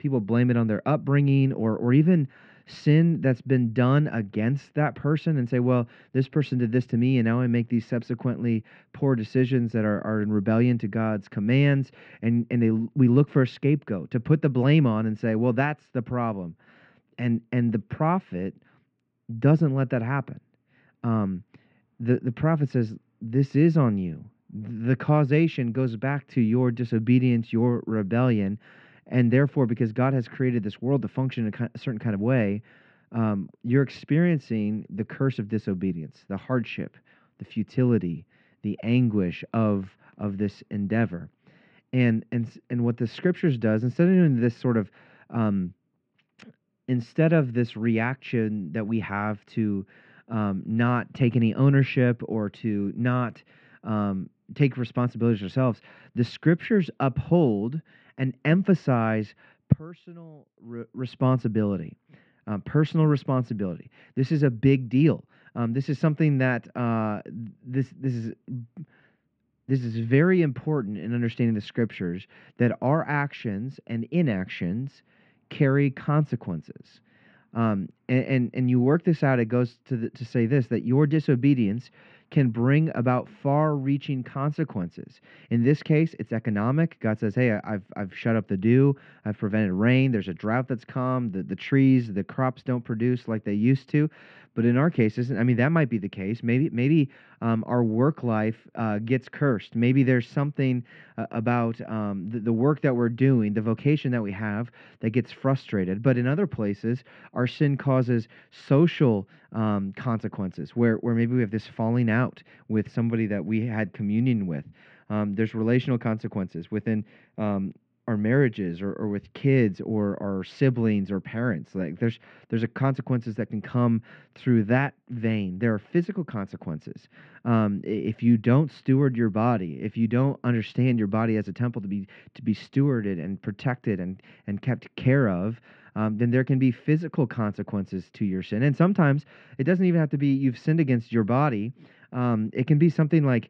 blame it on their upbringing or or even sin that's been done against that person and say, well, this person did this to me, and now I make these subsequently poor decisions that are, are in rebellion. To God's commands, and, and they we look for a scapegoat to put the blame on and say, Well, that's the problem. And and the prophet doesn't let that happen. Um, the, the prophet says, This is on you. Th- the causation goes back to your disobedience, your rebellion. And therefore, because God has created this world to function in a, ca- a certain kind of way, um, you're experiencing the curse of disobedience, the hardship, the futility. The anguish of of this endeavor, and, and and what the scriptures does instead of doing this sort of, um, instead of this reaction that we have to um, not take any ownership or to not um, take responsibilities ourselves, the scriptures uphold and emphasize personal re- responsibility. Um, personal responsibility. This is a big deal. Um, this is something that uh, this this is this is very important in understanding the scriptures. That our actions and inactions carry consequences. Um, and, and and you work this out. It goes to the, to say this that your disobedience. Can bring about far reaching consequences. In this case, it's economic. God says, Hey, I've, I've shut up the dew, I've prevented rain, there's a drought that's come, the, the trees, the crops don't produce like they used to. But in our cases, I mean, that might be the case. Maybe, maybe um, our work life uh, gets cursed. Maybe there's something uh, about um, the, the work that we're doing, the vocation that we have, that gets frustrated. But in other places, our sin causes social um, consequences where, where maybe we have this falling out. Out with somebody that we had communion with. Um, there's relational consequences within um, our marriages or, or with kids or our siblings or parents. Like there's there's a consequences that can come through that vein. There are physical consequences um, if you don't steward your body. If you don't understand your body as a temple to be to be stewarded and protected and and kept care of, um, then there can be physical consequences to your sin. And sometimes it doesn't even have to be you've sinned against your body. Um, it can be something like